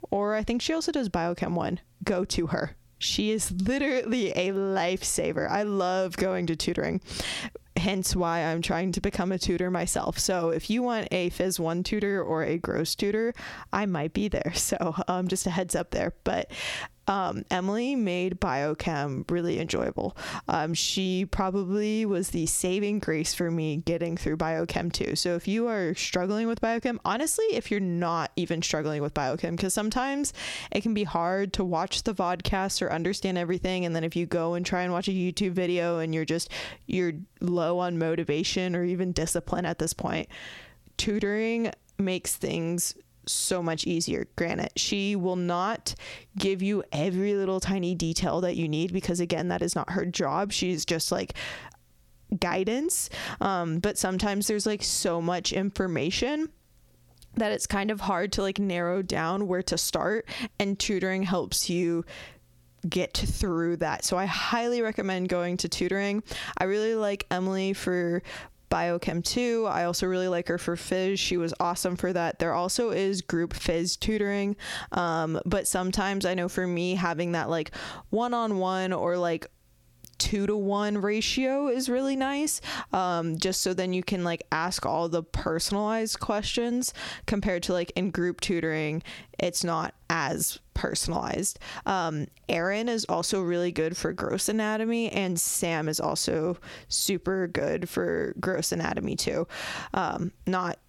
or I think she also does biochem one go to her she is literally a lifesaver I love going to tutoring Hence why I'm trying to become a tutor myself. So if you want a Phys 1 tutor or a gross tutor, I might be there. So um, just a heads up there. But um, Emily made biochem really enjoyable. Um, she probably was the saving grace for me getting through biochem too. So if you are struggling with biochem, honestly, if you're not even struggling with biochem, because sometimes it can be hard to watch the vodcast or understand everything. And then if you go and try and watch a YouTube video and you're just, you're, low on motivation or even discipline at this point. Tutoring makes things so much easier. Granite, she will not give you every little tiny detail that you need because again, that is not her job. She's just like guidance. Um, but sometimes there's like so much information that it's kind of hard to like narrow down where to start. And tutoring helps you, Get through that, so I highly recommend going to tutoring. I really like Emily for Biochem 2. I also really like her for Phys, she was awesome for that. There also is group Phys tutoring, um, but sometimes I know for me, having that like one on one or like two to one ratio is really nice, um, just so then you can like ask all the personalized questions compared to like in group tutoring, it's not as personalized, um erin is also really good for gross anatomy and sam is also super good for gross anatomy too um, not